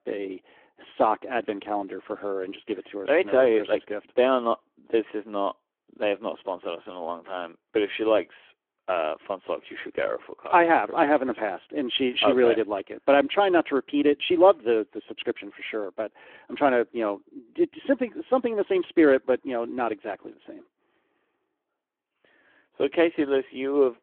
a. Sock Advent calendar for her and just give it to her they as a like Christmas you, like, gift. They are not. This is not. They have not sponsored us in a long time. But if she likes uh, fun socks, you should get her a foot. I have, I have in Christmas. the past, and she she okay. really did like it. But I'm trying not to repeat it. She loved the, the subscription for sure. But I'm trying to you know it, something something in the same spirit, but you know not exactly the same. So Casey, Liss you have